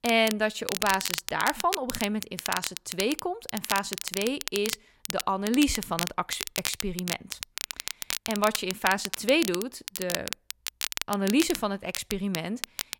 En dat je op basis daarvan op een gegeven moment in fase 2 komt. En fase 2 is de analyse van het experiment. En wat je in fase 2 doet, de analyse van het experiment,